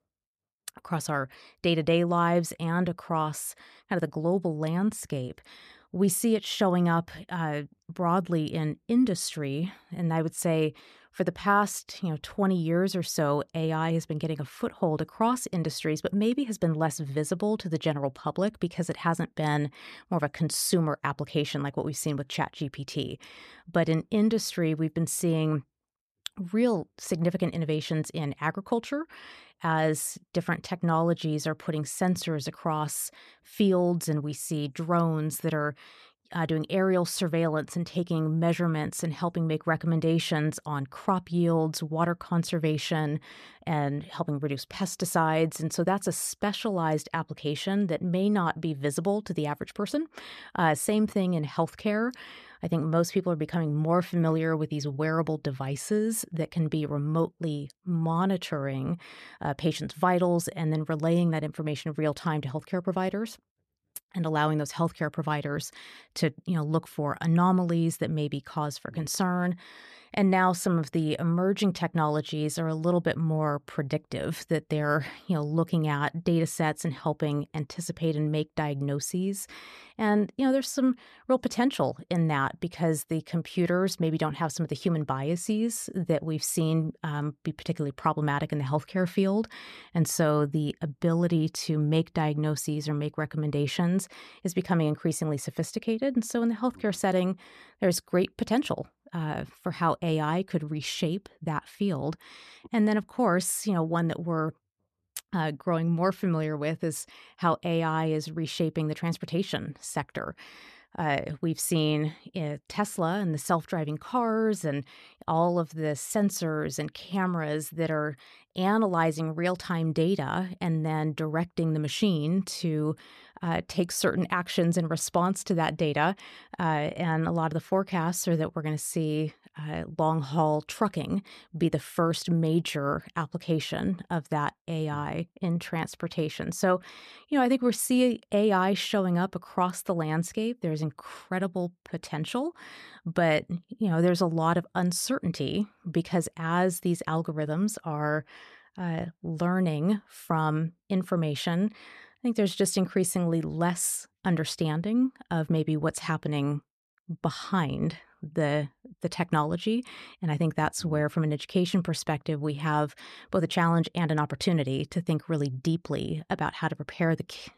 across our day to day lives and across kind of the global landscape. We see it showing up uh, broadly in industry, and I would say, for the past you know twenty years or so, AI has been getting a foothold across industries. But maybe has been less visible to the general public because it hasn't been more of a consumer application like what we've seen with ChatGPT. But in industry, we've been seeing. Real significant innovations in agriculture as different technologies are putting sensors across fields, and we see drones that are. Uh, doing aerial surveillance and taking measurements and helping make recommendations on crop yields, water conservation, and helping reduce pesticides. And so that's a specialized application that may not be visible to the average person. Uh, same thing in healthcare. I think most people are becoming more familiar with these wearable devices that can be remotely monitoring uh, patients' vitals and then relaying that information in real time to healthcare providers and allowing those healthcare providers to you know look for anomalies that may be cause for concern and now some of the emerging technologies are a little bit more predictive that they're, you know, looking at data sets and helping anticipate and make diagnoses. And you know, there's some real potential in that because the computers maybe don't have some of the human biases that we've seen um, be particularly problematic in the healthcare field. And so the ability to make diagnoses or make recommendations is becoming increasingly sophisticated. And so in the healthcare setting, there's great potential. Uh, for how AI could reshape that field, and then of course, you know, one that we're uh, growing more familiar with is how AI is reshaping the transportation sector. Uh, we've seen uh, Tesla and the self-driving cars, and all of the sensors and cameras that are. Analyzing real time data and then directing the machine to uh, take certain actions in response to that data. Uh, And a lot of the forecasts are that we're going to see long haul trucking be the first major application of that AI in transportation. So, you know, I think we're seeing AI showing up across the landscape. There's incredible potential, but, you know, there's a lot of uncertainty because as these algorithms are uh, learning from information, I think there's just increasingly less understanding of maybe what's happening behind the the technology, and I think that's where, from an education perspective, we have both a challenge and an opportunity to think really deeply about how to prepare